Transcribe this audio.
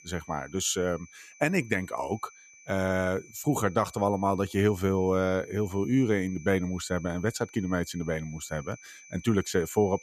zeg maar. Dus, um, en ik denk ook, uh, vroeger dachten we allemaal dat je heel veel, uh, heel veel uren in de benen moest hebben... en wedstrijdkilometers in de benen moest hebben. En natuurlijk, zijn voor-